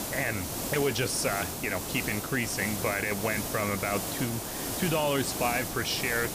and it would just uh you know keep increasing, but it went from about two two dollars five per share